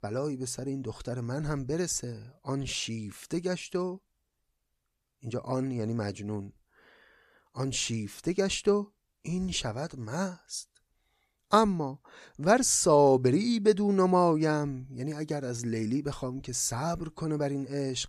بلایی به سر این دختر من هم برسه آن شیفته گشت و اینجا آن یعنی مجنون آن شیفته گشت و این شود مست اما ور صابری بدون نمایم یعنی اگر از لیلی بخوام که صبر کنه بر این